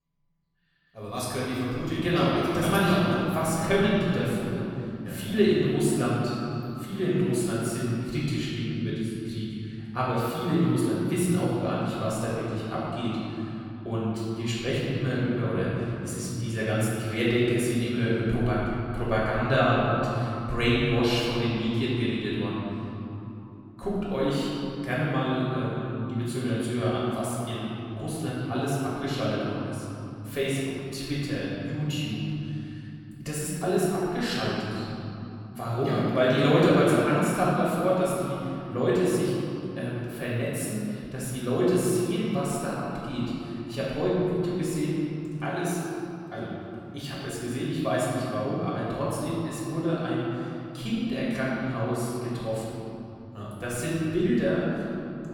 Aber was können die für Putin? Genau, mal das ganz meine ich. Glatt, ne? Was ja. können die dafür? Ja, viele ja. in Russland, viele in Russland sind kritisch gegenüber diesem Krieg. Aber viele in Russland wissen auch gar nicht, was da wirklich abgeht. Und wir sprechen immer über oder es ist in dieser ganzen Querdenker-Szene immer über Propaganda. Propaganda und Brainwash von den Medien geredet worden. Guckt euch gerne mal, ähm, liebe Zuhörer, und Zuhörer, an, was in Russland alles abgeschaltet worden ist. Facebook, Twitter, YouTube. Das ist alles abgeschaltet. Warum? Ja, und weil die Leute, wir. weil ja. sie Angst haben davor, dass die Leute sich ähm, vernetzen, dass die Leute sehen, was da abgeht. Ich habe heute ein Video gesehen. Alles, also. Ich habe es gesehen. Ich weiß nicht warum, aber trotzdem, es wurde ein Kinderkrankenhaus getroffen. Ja, das ja. sind Bilder.